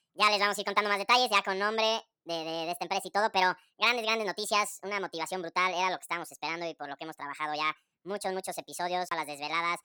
ya les vamos a ir contando más detalles, ya con nombre de, de, de esta empresa y todo, pero grandes, grandes noticias, una motivación brutal era lo que estábamos esperando y por lo que hemos trabajado ya. Muchos, muchos episodios, las desveladas,